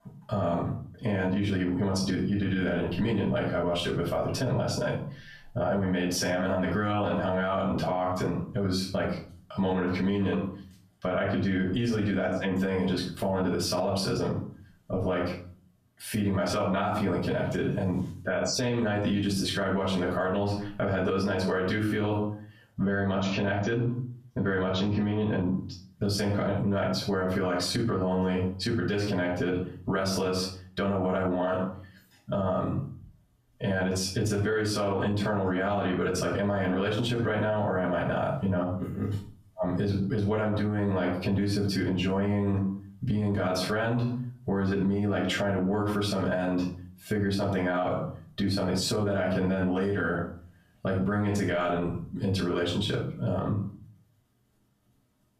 Um, and usually, He wants to do you to do that in communion. Like I watched it with Father Tim last night, uh, and we made salmon on the grill and hung out and talked, and it was like a moment of communion. But I could do easily do that same thing and just fall into the solipsism of like feeding myself, not feeling connected. And that same night that you just described watching the Cardinals, I've had those nights where I do feel very much connected and very much inconvenient. And those same co- nights where I feel like super lonely, super disconnected, restless, don't know what I want. Um, and it's, it's a very subtle internal reality, but it's like, am I in relationship right now or am I not, you know? Mm-hmm. Um, is is what i'm doing like conducive to enjoying being god's friend or is it me like trying to work for some end figure something out do something so that i can then later like bring it to god and into relationship um